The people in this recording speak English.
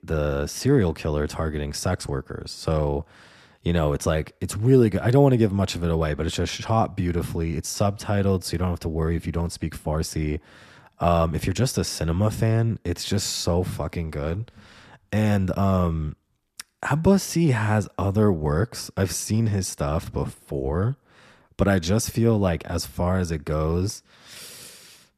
the serial killer targeting sex workers. So. You know, it's like it's really good. I don't want to give much of it away, but it's just shot beautifully. It's subtitled, so you don't have to worry if you don't speak Farsi. Um, if you're just a cinema fan, it's just so fucking good. And um, Abbasi has other works. I've seen his stuff before, but I just feel like as far as it goes,